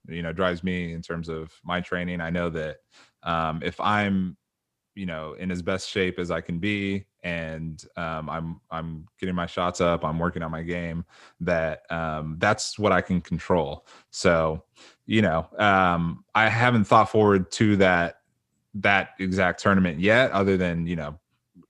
you know, drives me in terms of my training, I know that um, if I'm, you know, in as best shape as I can be, and um, I'm I'm getting my shots up. I'm working on my game. That um, that's what I can control. So, you know, um, I haven't thought forward to that that exact tournament yet. Other than you know,